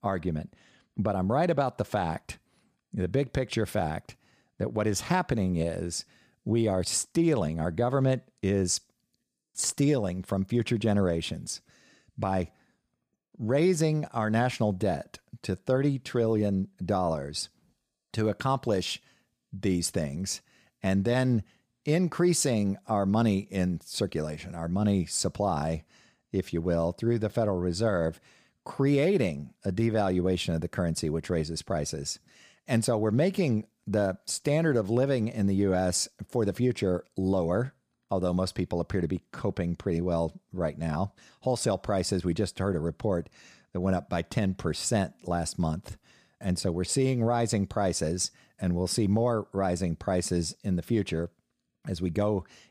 argument. but i'm right about the fact, the big picture fact, what is happening is we are stealing our government is stealing from future generations by raising our national debt to 30 trillion dollars to accomplish these things and then increasing our money in circulation our money supply if you will through the federal reserve creating a devaluation of the currency which raises prices and so we're making the standard of living in the US for the future lower although most people appear to be coping pretty well right now wholesale prices we just heard a report that went up by 10% last month and so we're seeing rising prices and we'll see more rising prices in the future as we go